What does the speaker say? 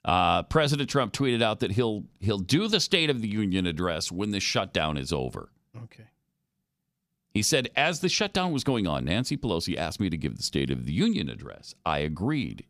Uh, President Trump tweeted out that he he'll, he'll do the State of the Union address when the shutdown is over. Okay. He said, as the shutdown was going on, Nancy Pelosi asked me to give the State of the Union address. I agreed.